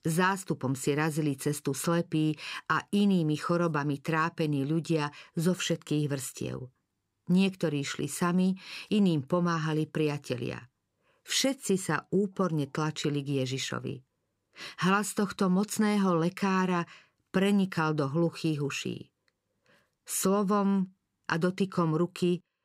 zástupom si razili cestu slepí a inými chorobami trápení ľudia zo všetkých vrstiev. Niektorí šli sami, iným pomáhali priatelia. Všetci sa úporne tlačili k Ježišovi. Hlas tohto mocného lekára prenikal do hluchých uší. Slovom a dotykom ruky